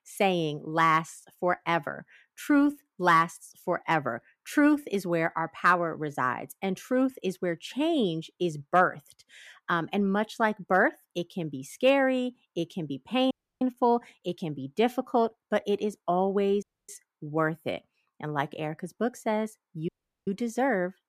saying lasts forever. Truth lasts forever. Truth is where our power resides, and truth is where change is birthed. Um, and much like birth, it can be scary, it can be painful, it can be difficult, but it is always worth it. And like Erica's book says, you deserve